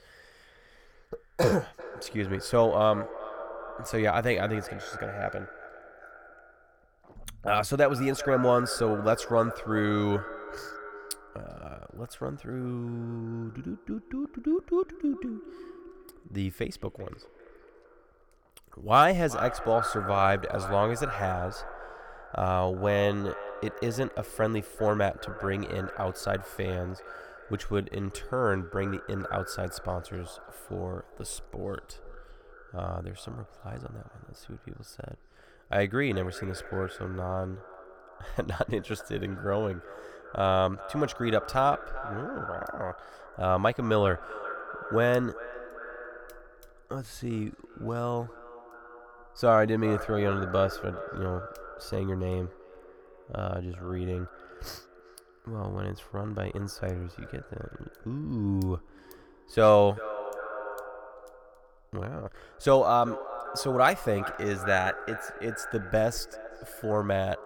Excuse me. So um. So yeah, I think I think it's, gonna, it's just going to happen. Uh, so that was the Instagram ones. So let's run through, uh, let's run through the Facebook ones. Why has XBall survived as long as it has uh, when it isn't a friendly format to bring in outside fans, which would in turn bring the in outside sponsors for the sport? Uh, there's some replies on that one. Let's see what people said. I agree. Never seen this sport so non, not interested in growing. Um, too much greed up top. Ooh, rah, uh, Micah Miller. When? Let's see. Well, sorry, I didn't mean to throw you under the bus for you know saying your name. Uh, just reading. Well, when it's run by insiders, you get that. Ooh. So. Wow. So um, so what I think is that it's it's the best format